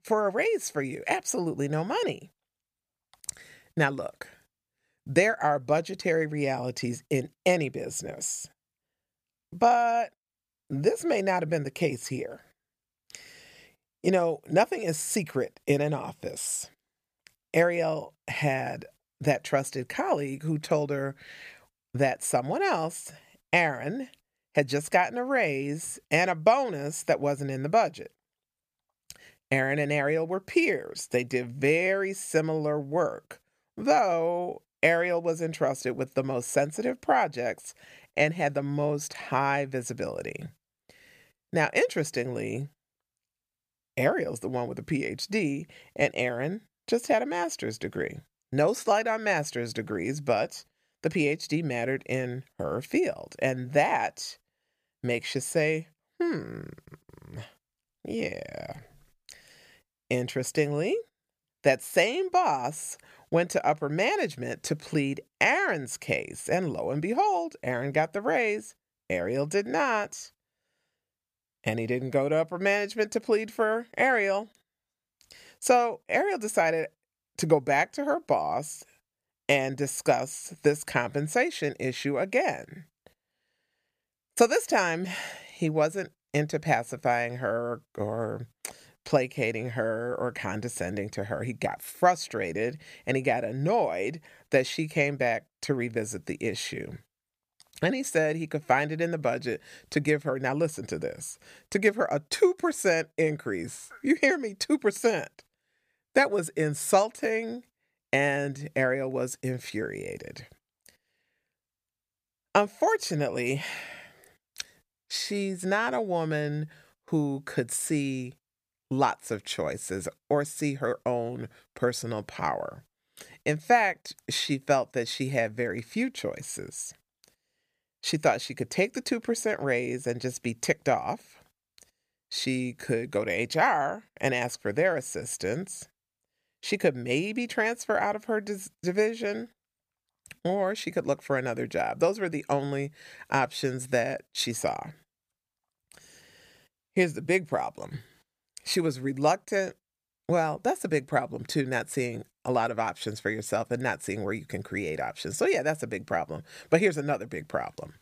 for a raise for you. Absolutely no money. Now, look, there are budgetary realities in any business. But this may not have been the case here. You know, nothing is secret in an office. Ariel had. That trusted colleague who told her that someone else, Aaron, had just gotten a raise and a bonus that wasn't in the budget. Aaron and Ariel were peers. They did very similar work, though, Ariel was entrusted with the most sensitive projects and had the most high visibility. Now, interestingly, Ariel's the one with a PhD, and Aaron just had a master's degree. No slight on master's degrees, but the PhD mattered in her field. And that makes you say, hmm, yeah. Interestingly, that same boss went to upper management to plead Aaron's case. And lo and behold, Aaron got the raise. Ariel did not. And he didn't go to upper management to plead for Ariel. So Ariel decided. To go back to her boss and discuss this compensation issue again. So this time, he wasn't into pacifying her or placating her or condescending to her. He got frustrated and he got annoyed that she came back to revisit the issue. And he said he could find it in the budget to give her now, listen to this to give her a 2% increase. You hear me, 2%. That was insulting, and Ariel was infuriated. Unfortunately, she's not a woman who could see lots of choices or see her own personal power. In fact, she felt that she had very few choices. She thought she could take the 2% raise and just be ticked off, she could go to HR and ask for their assistance. She could maybe transfer out of her division or she could look for another job. Those were the only options that she saw. Here's the big problem she was reluctant. Well, that's a big problem, too, not seeing a lot of options for yourself and not seeing where you can create options. So, yeah, that's a big problem. But here's another big problem